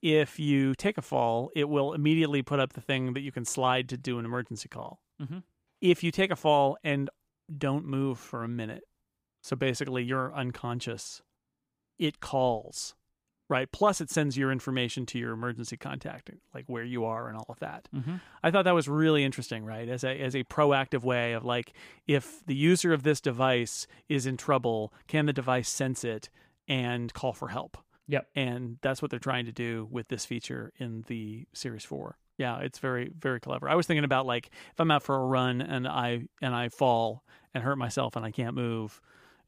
If you take a fall, it will immediately put up the thing that you can slide to do an emergency call. Mm-hmm. If you take a fall and don't move for a minute, so basically you're unconscious, it calls, right? Plus, it sends your information to your emergency contact, like where you are and all of that. Mm-hmm. I thought that was really interesting, right? As a, as a proactive way of like, if the user of this device is in trouble, can the device sense it and call for help? Yep. And that's what they're trying to do with this feature in the series four. Yeah, it's very, very clever. I was thinking about like if I'm out for a run and I and I fall and hurt myself and I can't move,